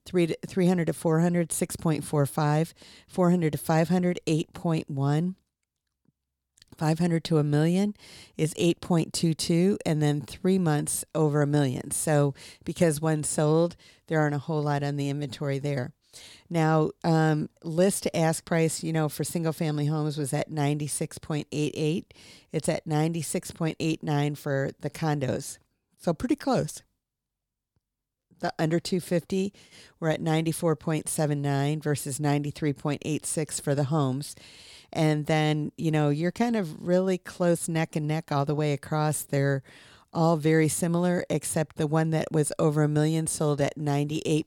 to 300 to 400, 6.45. 400 to 500, 8.1. 500 to a million is 8.22, and then three months over a million. So, because one sold, there aren't a whole lot on the inventory there. Now, um, list to ask price, you know, for single family homes was at 96.88. It's at 96.89 for the condos. So, pretty close. The under 250, we're at 94.79 versus 93.86 for the homes. And then, you know, you're kind of really close neck and neck all the way across there. All very similar, except the one that was over a million sold at